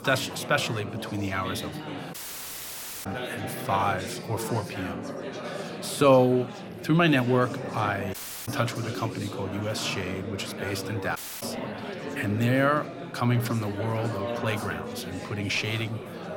That's especially between the hours of, a.m. and 5 or 4 p.m. So. Through my network, I in touch with a company called US Shade, which is based in Dallas. And they're coming from the world of playgrounds and putting shading